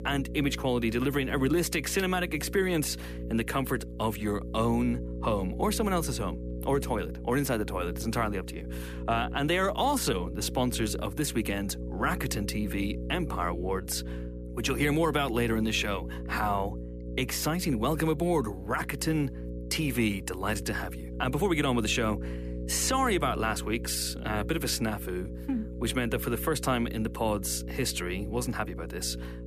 and image quality, delivering a realistic cinematic experience in the comfort of your own home or someone else's home or a toilet or inside the toilet. It's entirely up to you. Uh, and they are also the sponsors of this weekend's Rakuten TV Empire Awards, which you'll hear more about later in the show. How exciting! Welcome aboard Rakuten TV. Delighted to have you. And before we get on with the show, Sorry about last week's uh, bit of a snafu, hmm. which meant that for the first time in the pod's history, wasn't happy about this.